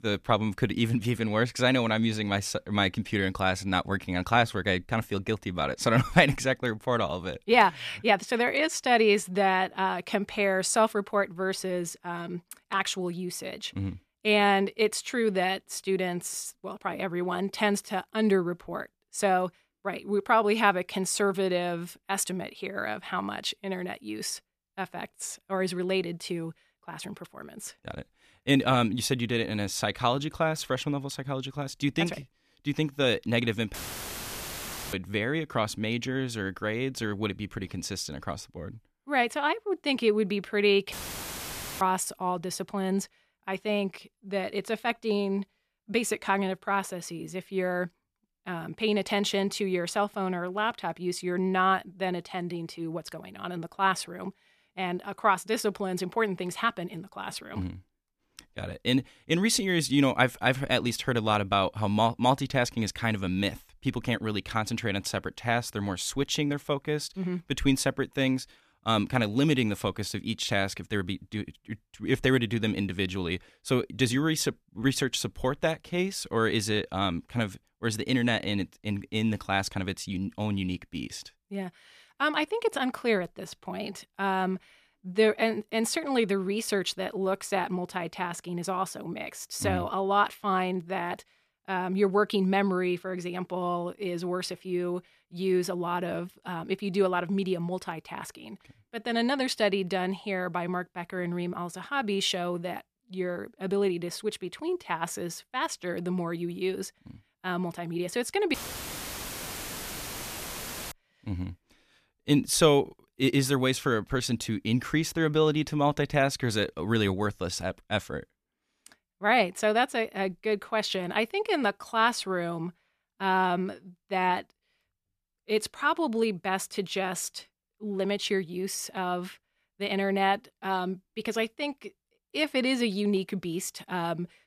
the problem could even be even worse? Because I know when I'm using my my computer in class and not working on classwork, I kind of feel guilty about it. So, I don't know if I exactly report all of it. Yeah, yeah. So, there is studies that uh, compare self-report versus um, actual usage, mm-hmm. and it's true that students, well, probably everyone, tends to under-report. So. Right, we probably have a conservative estimate here of how much internet use affects or is related to classroom performance. Got it. And um, you said you did it in a psychology class, freshman level psychology class. Do you think That's right. do you think the negative impact would vary across majors or grades or would it be pretty consistent across the board? Right, so I would think it would be pretty consistent across all disciplines. I think that it's affecting basic cognitive processes. If you're um, paying attention to your cell phone or laptop use, you're not then attending to what's going on in the classroom. And across disciplines, important things happen in the classroom. Mm-hmm. Got it. And in, in recent years, you know, I've I've at least heard a lot about how mul- multitasking is kind of a myth. People can't really concentrate on separate tasks. They're more switching. They're focused mm-hmm. between separate things. Um, kind of limiting the focus of each task if they were be do, if they were to do them individually. So, does your research support that case, or is it um, kind of, or is the internet in in in the class kind of its un, own unique beast? Yeah, um, I think it's unclear at this point. Um, there and and certainly the research that looks at multitasking is also mixed. So, mm. a lot find that. Um, your working memory, for example, is worse if you use a lot of um, if you do a lot of media multitasking. Okay. But then another study done here by Mark Becker and Reem Al-Zahabi show that your ability to switch between tasks is faster the more you use hmm. uh, multimedia. So it's going to be Mm-hmm. And so is there ways for a person to increase their ability to multitask or is it really a worthless ep- effort? Right. So that's a, a good question. I think in the classroom, um, that it's probably best to just limit your use of the internet um, because I think if it is a unique beast um,